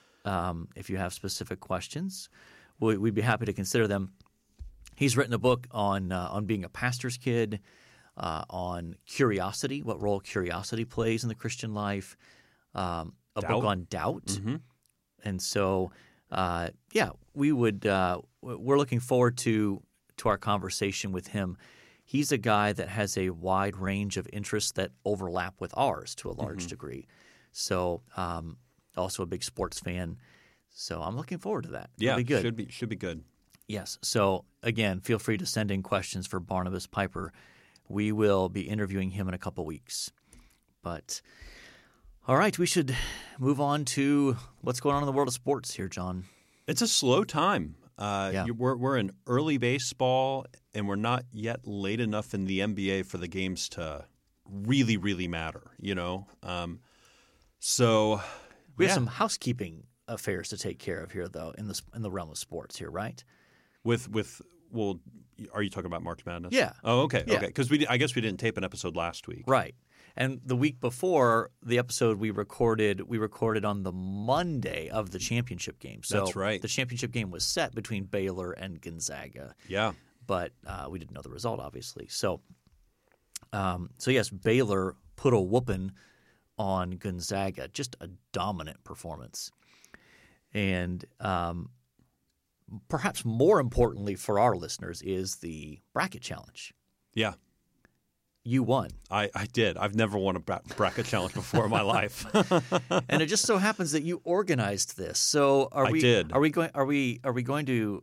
um, if you have specific questions we'd be happy to consider them. He's written a book on, uh, on being a pastor's kid, uh, on curiosity, what role curiosity plays in the Christian life, um, a doubt. book on doubt. Mm-hmm. And so uh, yeah, we would uh, we're looking forward to to our conversation with him. He's a guy that has a wide range of interests that overlap with ours to a large mm-hmm. degree. So um, also a big sports fan. So I'm looking forward to that.: Yeah be, good. Should be should be good. Yes, so again, feel free to send in questions for Barnabas Piper. We will be interviewing him in a couple of weeks. But all right, we should move on to what's going on in the world of sports here, John. It's a slow time. Uh, yeah. you, we're we're in early baseball, and we're not yet late enough in the NBA for the games to really, really matter, you know? Um, so we yeah. have some housekeeping affairs to take care of here, though, in the, in the realm of sports here, right? With with well, are you talking about March Madness? Yeah. Oh, okay, yeah. okay. Because we, I guess we didn't tape an episode last week, right? And the week before the episode, we recorded we recorded on the Monday of the championship game. So That's right, the championship game was set between Baylor and Gonzaga. Yeah. But uh, we didn't know the result, obviously. So, um, so yes, Baylor put a whooping on Gonzaga. Just a dominant performance, and um. Perhaps more importantly for our listeners is the bracket challenge. Yeah, you won. I, I did. I've never won a bracket challenge before in my life, and it just so happens that you organized this. So, are I we, did. Are we going? Are we? Are we going to uh,